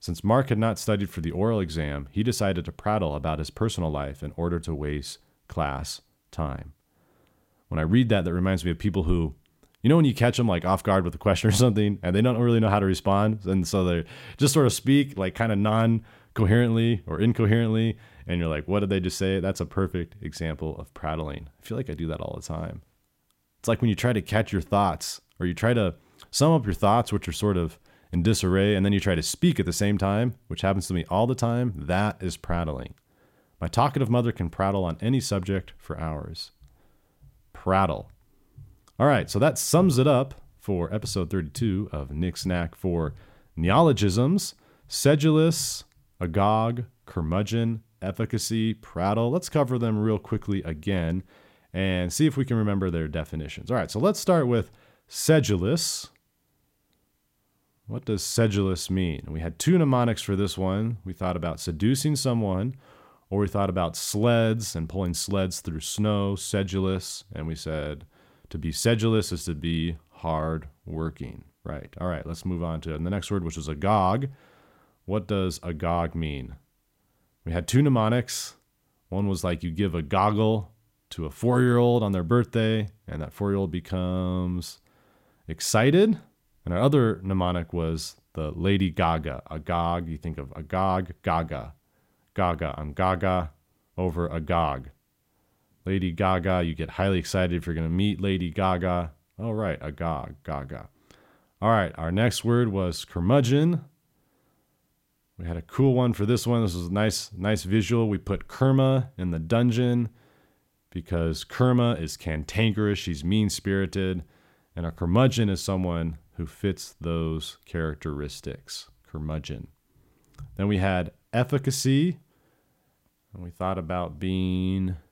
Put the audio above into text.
since mark had not studied for the oral exam he decided to prattle about his personal life in order to waste class time when i read that that reminds me of people who you know when you catch them like off guard with a question or something and they don't really know how to respond and so they just sort of speak like kind of non coherently or incoherently and you're like what did they just say that's a perfect example of prattling i feel like i do that all the time it's like when you try to catch your thoughts or you try to sum up your thoughts which are sort of in disarray and then you try to speak at the same time which happens to me all the time that is prattling my talkative mother can prattle on any subject for hours prattle all right so that sums it up for episode 32 of nick's snack for neologisms sedulous agog curmudgeon efficacy prattle let's cover them real quickly again and see if we can remember their definitions all right so let's start with sedulous what does sedulous mean we had two mnemonics for this one we thought about seducing someone or we thought about sleds and pulling sleds through snow sedulous and we said to be sedulous is to be hard working right all right let's move on to the next word which is agog what does agog mean we had two mnemonics one was like you give a goggle to a four-year-old on their birthday and that four-year-old becomes excited and our other mnemonic was the lady gaga agog you think of agog gaga gaga and gaga over agog lady gaga you get highly excited if you're going to meet lady gaga all right agog gaga all right our next word was curmudgeon we had a cool one for this one. This was a nice, nice visual. We put Kerma in the dungeon because Kerma is cantankerous. She's mean spirited, and a curmudgeon is someone who fits those characteristics. Curmudgeon. Then we had efficacy, and we thought about being